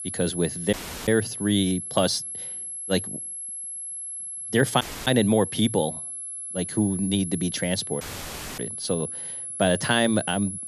because with their three plus, like, they're finding more people. Like who need to be transported. So, by the time I'm,